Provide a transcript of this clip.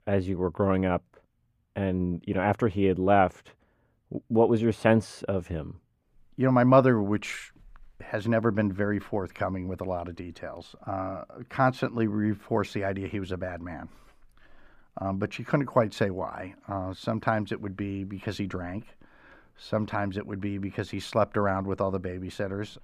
as you were growing up, and you know after he had left, what was your sense of him? You know, my mother, which has never been very forthcoming with a lot of details, uh, constantly reinforced the idea he was a bad man, um, but she couldn't quite say why. Uh, sometimes it would be because he drank, sometimes it would be because he slept around with all the babysitters.